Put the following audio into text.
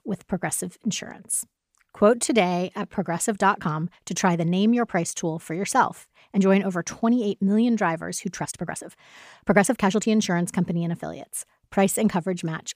with Progressive Insurance. Quote today at progressive.com to try the name your price tool for yourself and join over 28 million drivers who trust Progressive. Progressive Casualty Insurance Company and Affiliates. Price and coverage match